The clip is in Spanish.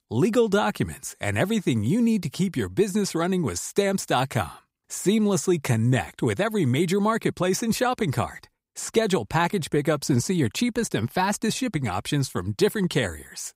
legal documents, and everything you need to keep your business running with Stamps.com seamlessly connect with every major marketplace and shopping cart. Schedule package pickups and see your cheapest and fastest shipping options from different carriers.